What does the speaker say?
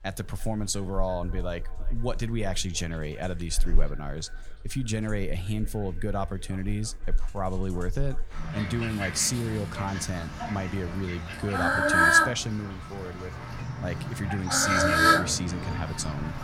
At the performance overall, and be like, what did we actually generate out of these three webinars? If you generate a handful of good opportunities, they're probably worth it. And doing like serial content might be a really good opportunity, especially moving forward with like if you're doing seasonally, every season could have its own